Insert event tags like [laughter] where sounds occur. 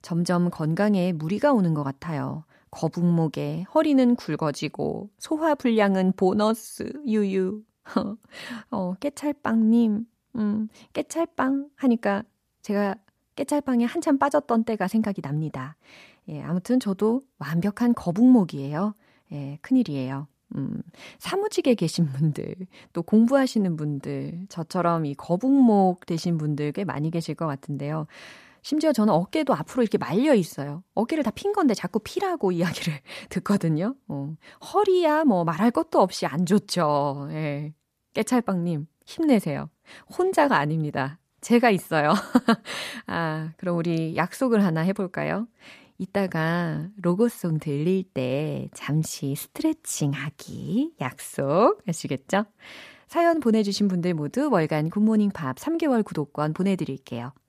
점점 건강에 무리가 오는 것 같아요 거북목에 허리는 굵어지고 소화불량은 보너스 유유 [laughs] 어 깨찰빵님 음 깨찰빵 하니까 제가 깨찰빵에 한참 빠졌던 때가 생각이 납니다 예 아무튼 저도 완벽한 거북목이에요 예 큰일이에요 음, 사무직에 계신 분들 또 공부하시는 분들 저처럼 이 거북목 되신 분들꽤 많이 계실 것 같은데요. 심지어 저는 어깨도 앞으로 이렇게 말려있어요. 어깨를 다핀 건데 자꾸 피라고 이야기를 듣거든요. 어. 허리야 뭐 말할 것도 없이 안 좋죠. 예. 깨찰빵님, 힘내세요. 혼자가 아닙니다. 제가 있어요. [laughs] 아, 그럼 우리 약속을 하나 해볼까요? 이따가 로고송 들릴 때 잠시 스트레칭하기 약속하시겠죠? 사연 보내주신 분들 모두 월간 굿모닝밥 3개월 구독권 보내드릴게요.